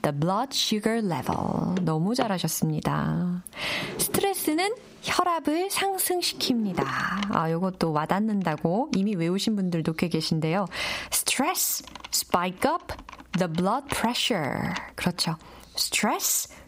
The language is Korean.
the blood sugar level. 너무 잘하셨습니다. 스트레스는 혈압을 상승시킵니다. 아, 요것도 와닿는다고 이미 외우신 분들도 꽤 계신데요. Stress spike up the blood pressure. 그렇죠. 스트레스